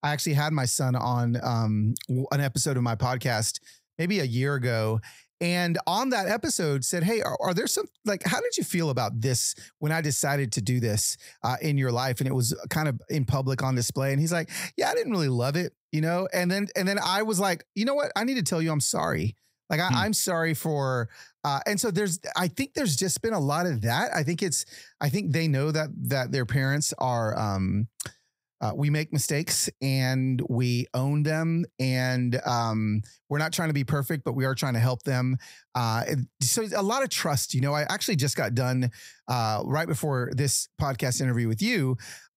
I actually had my son on um an episode of my podcast maybe a year ago. And on that episode said, Hey, are, are there some like how did you feel about this when I decided to do this uh in your life? And it was kind of in public on display. And he's like, Yeah, I didn't really love it, you know? And then and then I was like, you know what? I need to tell you I'm sorry. Like I, hmm. I'm sorry for uh and so there's I think there's just been a lot of that. I think it's I think they know that that their parents are um uh, we make mistakes and we own them and um, we're not trying to be perfect but we are trying to help them uh, so a lot of trust you know i actually just got done uh, right before this podcast interview with you